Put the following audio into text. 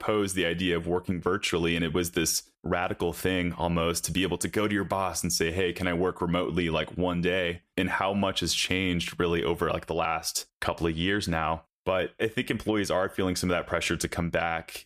the idea of working virtually. And it was this radical thing almost to be able to go to your boss and say, Hey, can I work remotely like one day? And how much has changed really over like the last couple of years now? But I think employees are feeling some of that pressure to come back.